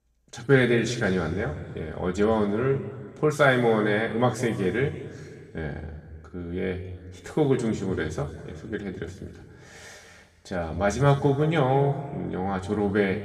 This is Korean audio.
작별해 드릴 시간이 왔네요. 예, 어제와 오늘을 폴 사이몬의 음악 세계를 예, 그의 히트곡을 중심으로 해서 예, 소개를 해드렸습니다. 자, 마지막 곡은요, 영화 졸업에